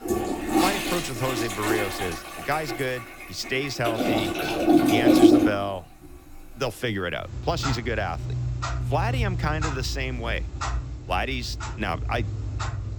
my approach with Jose Barrios is the guy's good, he stays healthy, he answers the bell, they'll figure it out. Plus, he's a good athlete. Vladdy, I'm kind of the same way. Vladdy's now, I